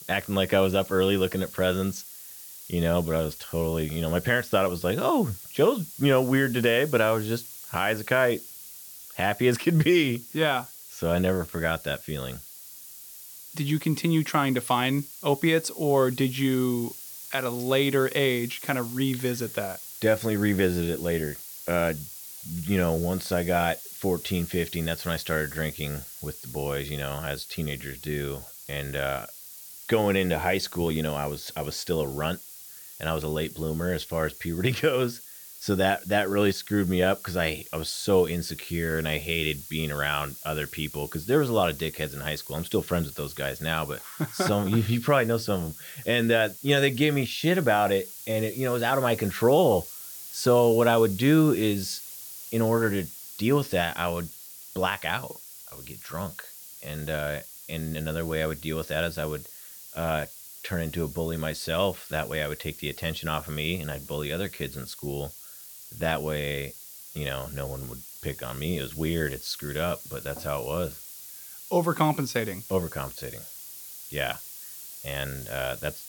acting like I was up early looking at presents, you know. But I was totally, you know, my parents thought it was like, oh, Joe's, you know, weird today, but I was just high as a kite, happy as could be. Yeah so i never forgot that feeling did you continue trying to find opiates or did you at a later age kind of revisit that definitely revisit it later uh, you know once i got 14 15 that's when i started drinking with the boys you know as teenagers do and uh, going into high school you know i was i was still a runt and i was a late bloomer as far as puberty goes so that that really screwed me up because I, I was so insecure and I hated being around other people because there was a lot of dickheads in high school. I'm still friends with those guys now, but some you, you probably know some of them. And uh, you know they gave me shit about it, and it, you know it was out of my control. So what I would do is, in order to deal with that, I would black out. I would get drunk, and uh, and another way I would deal with that is I would uh, turn into a bully myself. That way I would take the attention off of me, and I'd bully other kids in school that way, you know, no one would pick on me. It was weird, it's screwed up, but that's how it was. Overcompensating. Overcompensating. Yeah. And uh, that's